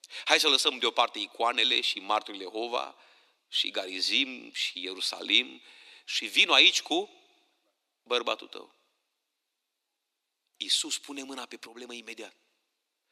Hai să lăsăm deoparte icoanele și marturile Hova și Garizim și Ierusalim și vin aici cu Bărbatul tău. Iisus pune mâna pe problemă imediat.